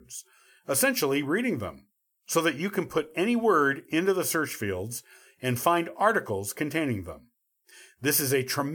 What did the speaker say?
essentially reading them, so that you can put any word into the search fields and find articles containing them. This is a